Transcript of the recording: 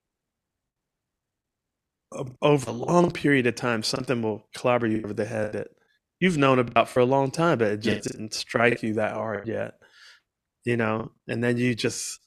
over a long period of time, something will clobber you over the head that you've known about for a long time, but it just yep. didn't strike you that hard yet, you know, and then you just